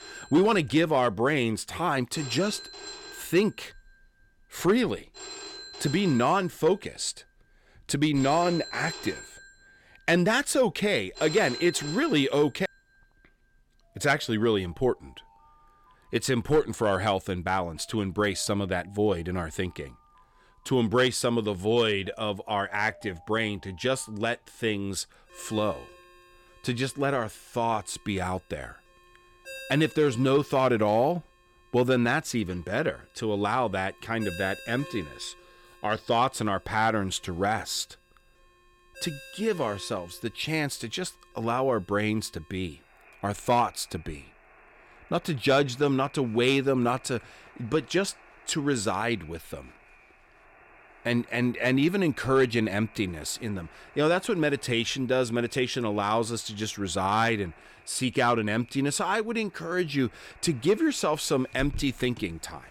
We want to give our brains time to just. Think freely, to be non focused, to be non active. And that's okay. Again, it's really okay. It's actually really important. It's important for our health and balance to embrace some of that void in our thinking, to embrace some of the void of our active brain, to just let things flow, to just let our thoughts be out there. And if there's no thought at all, well then that's even better to allow that kind of that emptiness our thoughts and our patterns to rest to give ourselves the chance to just allow our brains to be our thoughts to be not to judge them not to weigh them not to but just to reside with them and, and, and even encourage an emptiness in them. You know, that's what meditation does. Meditation allows us to just reside and seek out an emptiness. So I would encourage you to give yourself some empty thinking